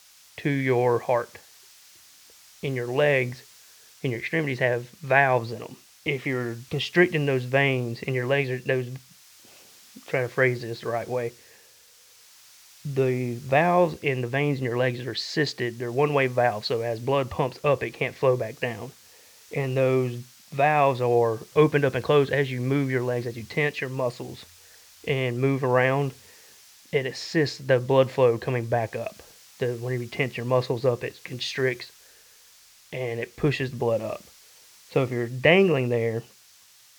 to your heart. And your legs and your extremities have valves in them. If you're constricting those veins and your legs are those, I'm trying to phrase this the right way. The valves in the veins in your legs are assisted. They're one way valves. So, as blood pumps up, it can't flow back down. And those valves are opened up and closed as you move your legs, as you tense your muscles and move around. It assists the blood flow coming back up. The, whenever you tense your muscles up, it constricts and it pushes the blood up. So, if you're dangling there